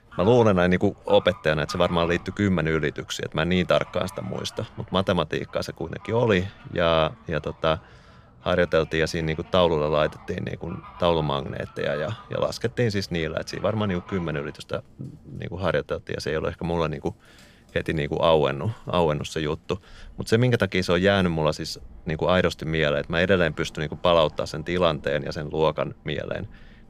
Mä luulen näin opettajana, että se varmaan liittyy kymmenen ylityksiin, että mä en niin tarkkaan sitä muista, mutta matematiikkaa se kuitenkin oli. ja, ja tota, Harjoiteltiin ja siinä niinku taululla laitettiin niinku taulumagneetteja ja, ja laskettiin siis niillä. Että siinä varmaan niinku kymmenen niinku harjoiteltiin ja se ei ole ehkä mulla niinku heti niinku auennut auennu se juttu. Mutta se, minkä takia se on jäänyt mulla siis niinku aidosti mieleen, että mä edelleen pystyn niinku palauttamaan sen tilanteen ja sen luokan mieleen,